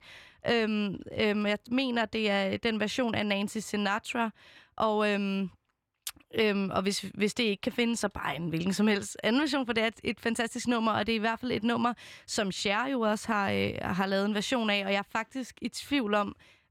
øhm, jeg mener, det er den version af Nancy Sinatra. Og, øhm, øhm, og hvis, hvis det ikke kan findes, så bare hvilken som helst anden version, for det er et, et fantastisk nummer, og det er i hvert fald et nummer, som Cher jo også har, øh, har lavet en version af, og jeg er faktisk i tvivl om